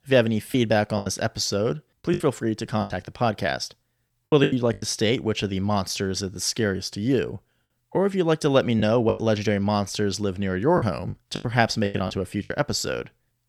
if you have any feedback on this episode please feel free to contact the podcast whether you'd like to state which of the monsters are the scariest to you or if you'd like to let me know what legendary monsters live near your home to perhaps make it onto a future episode